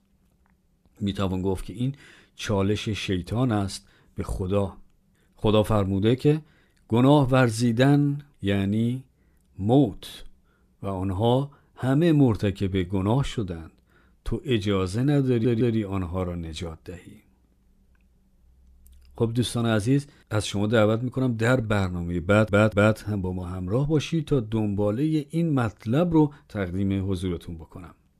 می توان گفت که این چالش شیطان است به خدا خدا فرموده که گناه ورزیدن یعنی موت و آنها همه مرتکب گناه شدند تو اجازه نداری آنها را نجات دهی خب دوستان عزیز از شما دعوت میکنم در برنامه بعد هم با ما همراه باشید تا دنباله این مطلب رو تقدیم حضورتون بکنم